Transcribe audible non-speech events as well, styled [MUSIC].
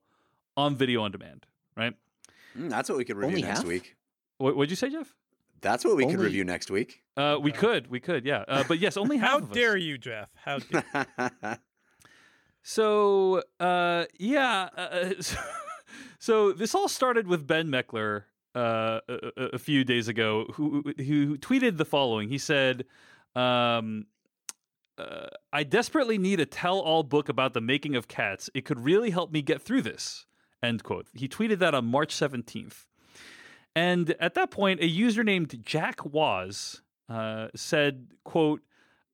on video on demand, right mm, That's what we could review only next half? week what would you say Jeff? That's what we only. could review next week. Uh, we uh, could we could yeah uh, but yes only half [LAUGHS] how of dare us. you, Jeff How dare [LAUGHS] So uh, yeah uh, so, [LAUGHS] so this all started with Ben Meckler. Uh, a, a few days ago who who tweeted the following he said um, uh, I desperately need a tell-all book about the making of cats it could really help me get through this end quote He tweeted that on March 17th and at that point a user named Jack Was, uh said quote,